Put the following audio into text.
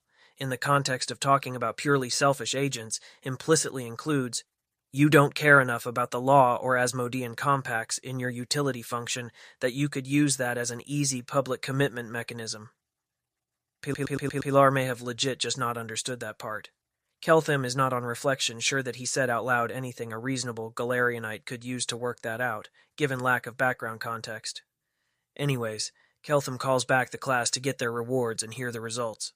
in the context of talking about purely selfish agents, implicitly includes, you don't care enough about the law or Asmodean compacts in your utility function that you could use that as an easy public commitment mechanism. Pilar may have legit just not understood that part. Keltham is not on reflection sure that he said out loud anything a reasonable Galarianite could use to work that out, given lack of background context. Anyways, Keltham calls back the class to get their rewards and hear the results.